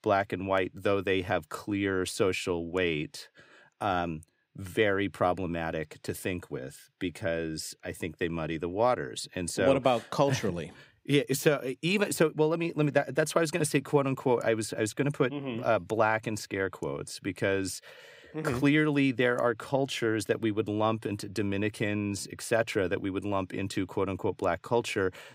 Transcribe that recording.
black and white, though they have clear social weight, um, very problematic to think with because I think they muddy the waters. And so, what about culturally? yeah. So even so, well, let me let me. That, that's why I was going to say, "quote unquote." I was I was going to put mm-hmm. uh, black and scare quotes because. Mm-hmm. Clearly, there are cultures that we would lump into Dominicans, etc., that we would lump into "quote unquote" black culture